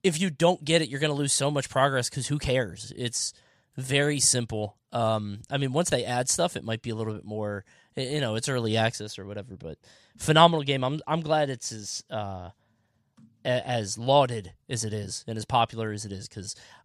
if you don't get it, you're going to lose so much progress because who cares? It's. Very simple. Um, I mean, once they add stuff, it might be a little bit more. You know, it's early access or whatever. But phenomenal game. I'm I'm glad it's as uh, a- as lauded as it is and as popular as it is. Because